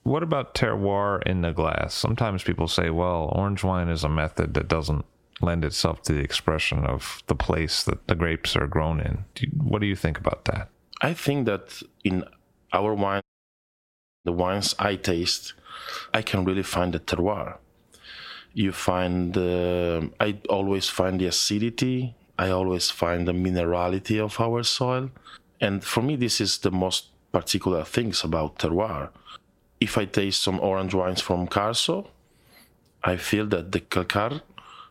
What about terroir in the glass? Sometimes people say, well, orange wine is a method that doesn't lend itself to the expression of the place that the grapes are grown in. Do you, what do you think about that? I think that in our wines, the wines i taste, i can really find the terroir. you find, uh, i always find the acidity, i always find the minerality of our soil. and for me, this is the most particular things about terroir. if i taste some orange wines from carso, i feel that the Calcar,